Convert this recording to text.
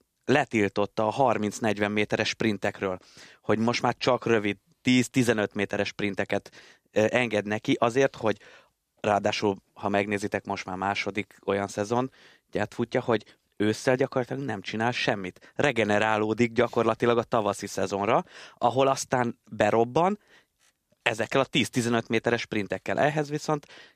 letiltotta a 30-40 méteres sprintekről, hogy most már csak rövid 10-15 méteres sprinteket ö, enged neki, azért, hogy ráadásul, ha megnézitek, most már második olyan szezon gyert futja, hogy ősszel gyakorlatilag nem csinál semmit. Regenerálódik gyakorlatilag a tavaszi szezonra, ahol aztán berobban ezekkel a 10-15 méteres sprintekkel. Ehhez viszont